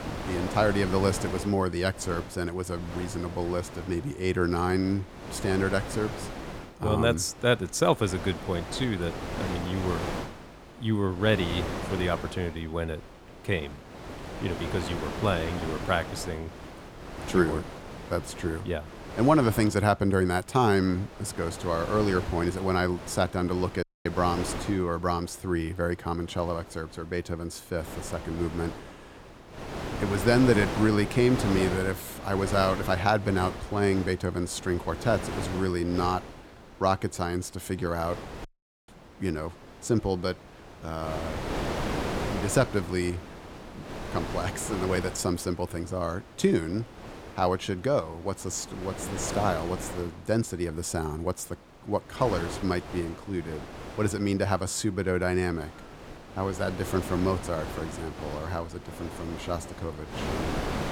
the entirety of the list. It was more the excerpts, and it was a reasonable list of maybe eight or nine standard excerpts. Well, um, and that's that itself is a good point too. That I mean, you were you were ready for the opportunity when it came, you know, because you were playing, you were practicing. True, were, that's true. Yeah and one of the things that happened during that time this goes to our earlier point is that when i sat down to look at say brahms 2 or brahms 3 very common cello excerpts or beethoven's fifth the second movement it was then that it really came to me that if i was out if i had been out playing beethoven's string quartets it was really not rocket science to figure out you know simple but uh, deceptively complex in the way that some simple things are tune how it should go. What's the, st- what's the style? What's the density of the sound? What's the, what colors might be included? What does it mean to have a subito dynamic? How is that different from Mozart, for example? Or how is it different from Shostakovich? And,